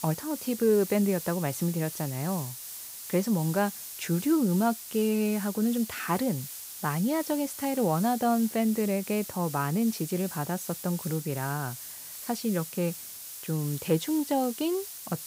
얼터로티브 밴드였다고 말씀을 드렸잖아요. 그래서 뭔가 주류 음악계하고는 좀 다른 마니아적인 스타일을 원하던 팬들에게 더 많은 지지를 받았었던 그룹이라 사실 이렇게 좀 대중적인